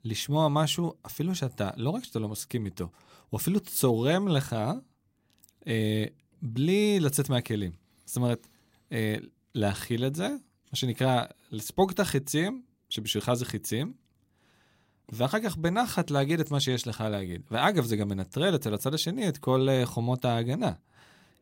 לשמוע משהו, אפילו שאתה, לא רק שאתה לא מסכים איתו, הוא אפילו צורם לך בלי לצאת מהכלים. זאת אומרת, להכיל את זה, מה שנקרא, לספוג את החיצים. שבשבילך זה חיצים, ואחר כך בנחת להגיד את מה שיש לך להגיד. ואגב, זה גם מנטרל אצל הצד השני את כל חומות ההגנה.